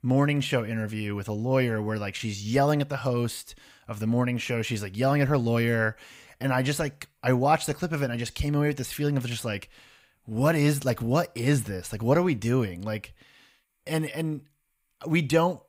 morning show interview with a lawyer where like she's yelling at the host of the morning show. She's like yelling at her lawyer. And I just like, I watched the clip of it and I just came away with this feeling of just like, what is like what is this like what are we doing like and and we don't